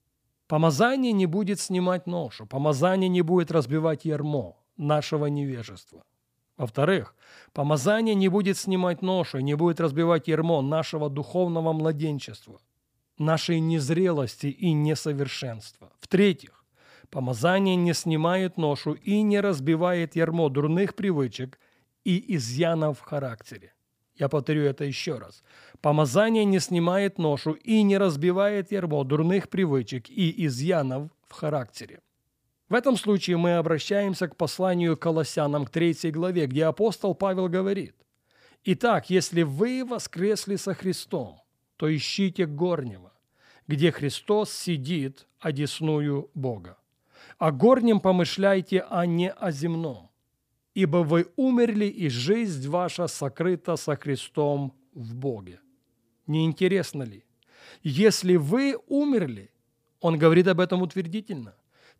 Помазание не будет снимать ношу, помазание не будет разбивать ярмо нашего невежества. Во-вторых, помазание не будет снимать ношу и не будет разбивать ермо нашего духовного младенчества, нашей незрелости и несовершенства. В-третьих, помазание не снимает ношу и не разбивает ярмо дурных привычек и изъянов в характере. Я повторю это еще раз. Помазание не снимает ношу и не разбивает ярмо дурных привычек и изъянов в характере. В этом случае мы обращаемся к посланию к Колоссянам, к 3 главе, где апостол Павел говорит. Итак, если вы воскресли со Христом, то ищите горнего, где Христос сидит, одесную Бога. О горнем помышляйте, а не о земном ибо вы умерли, и жизнь ваша сокрыта со Христом в Боге». Не интересно ли? Если вы умерли, он говорит об этом утвердительно,